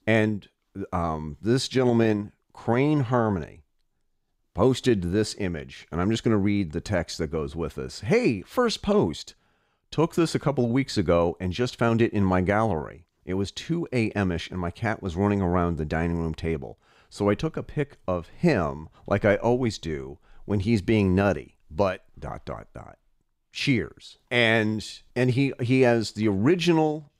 and um, this gentleman crane harmony posted this image and i'm just going to read the text that goes with this hey first post Took this a couple of weeks ago and just found it in my gallery. It was 2 a.m. ish and my cat was running around the dining room table. So I took a pic of him, like I always do, when he's being nutty. But dot dot dot. Cheers. And and he he has the original